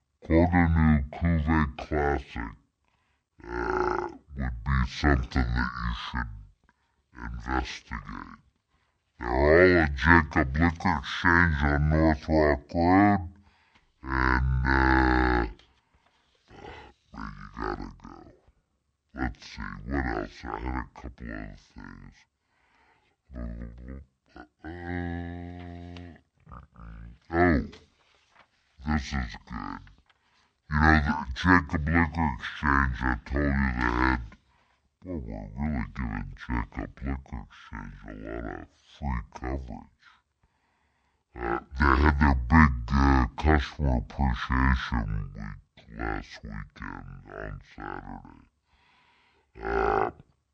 Cordonou cuve classic uh, would be something that you should investigate they're all at jacob liquor exchange on north rock road and uh, you gotta go let's see what else i had a couple other things oh this is good you know the jacob liquor exchange i told you they had well we're really giving jacob liquor exchange a lot of free coverage uh, they had their big uh, customer appreciation week last weekend on saturday uh,